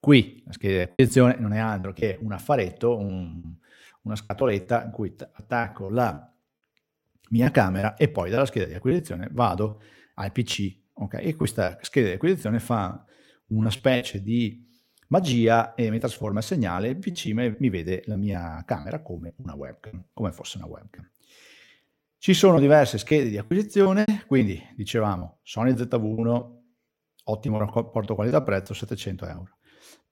Qui la scheda di acquisizione non è altro che un affaretto, un, una scatoletta in cui t- attacco la mia camera e poi dalla scheda di acquisizione vado al PC. Okay? E questa scheda di acquisizione fa una specie di magia e mi trasforma il segnale e il PC mi, mi vede la mia camera come una webcam, come fosse una webcam. Ci sono diverse schede di acquisizione, quindi dicevamo Sony zv 1 ottimo rapporto qualità-prezzo, 700 euro.